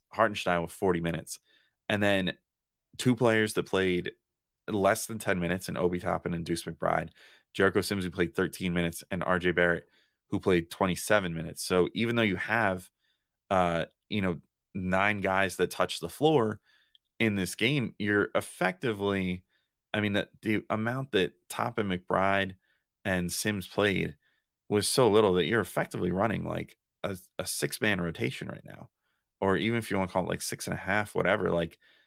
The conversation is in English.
Hartenstein with 40 minutes. And then two players that played less than ten minutes, and Obi Toppin and Deuce McBride. Jericho Sims who played thirteen minutes, and RJ Barrett who played twenty-seven minutes. So even though you have, uh, you know, nine guys that touch the floor in this game, you're effectively—I mean, the, the amount that Toppin McBride and Sims played was so little that you're effectively running like a, a six-man rotation right now. Or even if you want to call it like six and a half, whatever, like